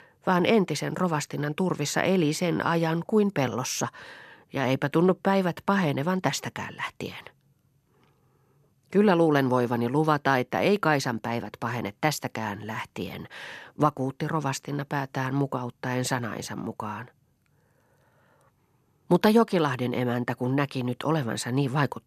vaan entisen rovastinnan turvissa eli sen ajan kuin pellossa, ja eipä tunnu päivät pahenevan tästäkään lähtien. Kyllä luulen voivani luvata, että ei kaisan päivät pahene tästäkään lähtien, vakuutti rovastinna päätään mukauttaen sanainsa mukaan. Mutta jokilahden emäntä, kun näki nyt olevansa niin